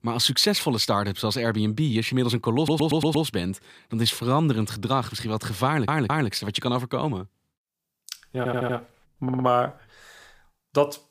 Maar als succesvolle start-up zoals Airbnb, als je inmiddels een kolos bent, dan is veranderend gedrag misschien wel het gevaarlijkste wat je kan overkomen. Ja, maar. Dat